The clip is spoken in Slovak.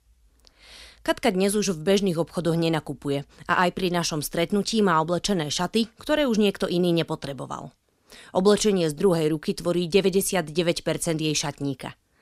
Katka dnes už v bežných obchodoch nenakupuje a aj pri našom stretnutí má oblečené šaty, ktoré už niekto iný nepotreboval. Oblečenie z druhej ruky tvorí 99% jej šatníka.